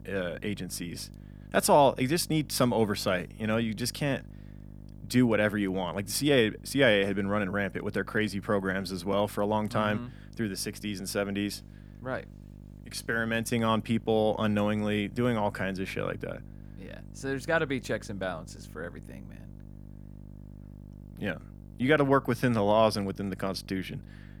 agencies. That's all. You just need some oversight. You know, you just can't do whatever you want. Like the CIA, CIA had been running rampant with their crazy programs as well for a long time mm-hmm. through the '60s and '70s, right? Experimenting on people unknowingly, doing all kinds of shit like that. Yeah. So there's got to be checks and balances for everything, man. Yeah, you got to work within the laws and within the Constitution.